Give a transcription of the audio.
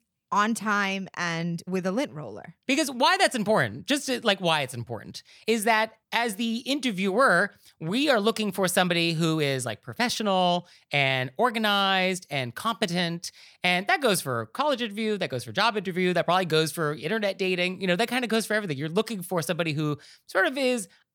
on time and with a lint roller. Because why that's important, just to, like why it's important is that as the interviewer, we are looking for somebody who is like professional and organized and competent and that goes for college interview, that goes for job interview, that probably goes for internet dating, you know, that kind of goes for everything. You're looking for somebody who sort of is